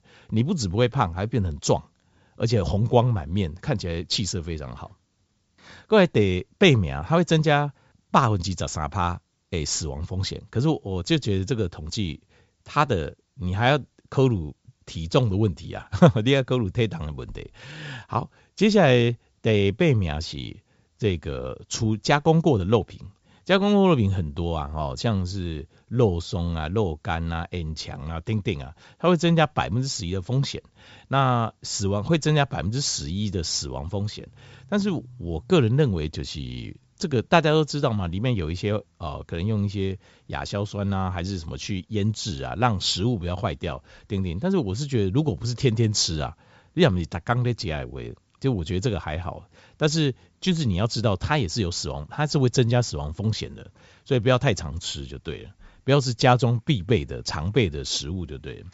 。你不只不会胖，还會变得很壮，而且红光满面，看起来气色非常好。各位得避免啊，它会增加八分级早死趴诶死亡风险。可是我就觉得这个统计，它的你还要扣。鲁。体重的问题啊，第二个卤腿汤的问题。好，接下来得八名是这个，出加工过的肉品，加工过的肉品很多啊，哦，像是肉松啊、肉干啊、n 肠啊，等等啊，它会增加百分之十一的风险，那死亡会增加百分之十一的死亡风险。但是我个人认为就是。这个大家都知道嘛，里面有一些呃，可能用一些亚硝酸呐、啊，还是什么去腌制啊，让食物不要坏掉，等等。但是我是觉得，如果不是天天吃啊，要么你它刚得节癌味，就我觉得这个还好。但是就是你要知道，它也是有死亡，它是会增加死亡风险的，所以不要太常吃就对了。不要是家中必备的常备的食物就对